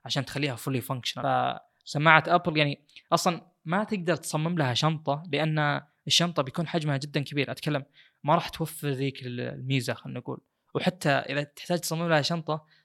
عشان تخليها فولي فانكشنال فسماعه ابل يعني اصلا ما تقدر تصمم لها شنطه لان الشنطه بيكون حجمها جدا كبير اتكلم ما راح توفر ذيك الميزه خلينا نقول وحتى اذا تحتاج تصمم لها شنطه